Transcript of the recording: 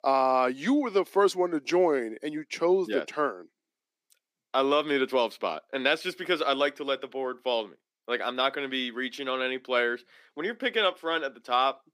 Uh You were the first one to join and you chose yeah. the turn. I love me the 12th spot. And that's just because I like to let the board follow me. Like I'm not going to be reaching on any players. When you're picking up front at the top,